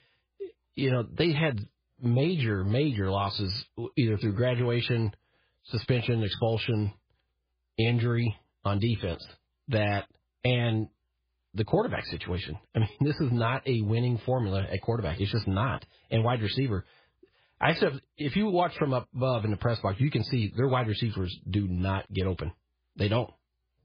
you know, they had major, major losses either through graduation, suspension, expulsion, injury on defense, that, and, the quarterback situation. I mean, this is not a winning formula at quarterback. It's just not. And wide receiver, I said if you watch from above in the press box, you can see their wide receivers do not get open. They don't.